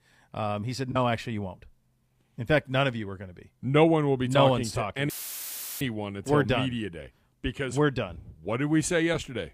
um, he said no actually you won't in fact none of you are going to be no one will be talking no one's talk anyone it's a media day because we're done what did we say yesterday